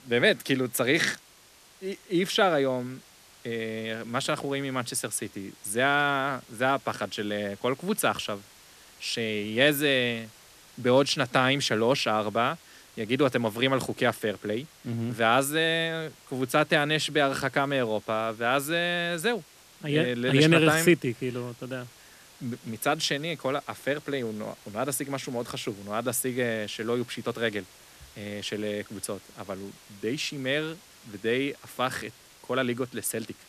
באמת, כאילו צריך, אי אפשר היום, מה שאנחנו רואים ממנצ'סטר סיטי, זה הפחד של כל קבוצה עכשיו, שיהיה איזה... בעוד שנתיים, שלוש, ארבע, יגידו, אתם עוברים על חוקי הפרפליי, ואז קבוצה תיענש בהרחקה מאירופה, ואז זהו. היה ל... הינרסיטי, לשנתיים... כאילו, אתה יודע. מצד שני, הפרפליי, הוא, נוע... הוא נועד להשיג משהו מאוד חשוב, הוא נועד להשיג שלא יהיו פשיטות רגל של קבוצות, אבל הוא די שימר ודי הפך את כל הליגות לסלטיק.